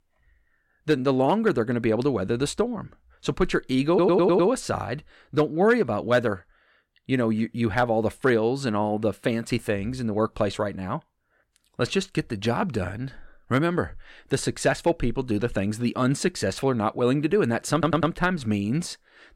then the longer they're going to be able to weather the storm. So put your ego aside. Don't worry about whether, you know, you, you have all the frills and all the fancy things in the workplace right now. Let's just get the job done. Remember, the successful people do the things the unsuccessful are not willing to do. And that sometimes means